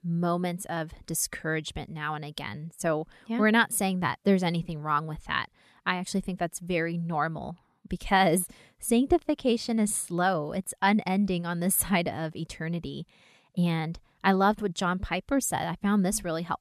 moments of discouragement now and again. So, yeah. we're not saying that there's anything wrong with that. I actually think that's very normal because sanctification is slow, it's unending on this side of eternity. And I loved what John Piper said. I found this really